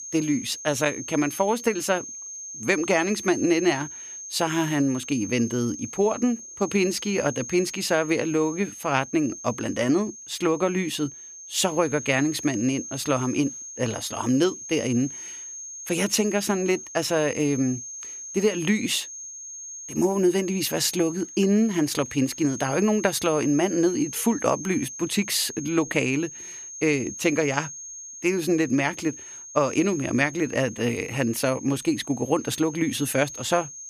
det lys? Altså, kan man forestille sig, hvem gerningsmanden end er? Så har han måske ventet i porten på Pinsky, og da Pinsky så er ved at lukke forretningen og blandt andet slukker lyset, så rykker gerningsmanden ind og slår ham ind eller slår ham ned derinde. For jeg tænker sådan lidt, at altså, øh, det der lys, det må jo nødvendigvis være slukket, inden han slår Pinsky ned. Der er jo ikke nogen, der slår en mand ned i et fuldt oplyst butikslokale, øh, tænker jeg. Det er jo sådan lidt mærkeligt, og endnu mere mærkeligt, at øh, han så måske skulle gå rundt og slukke lyset først, og så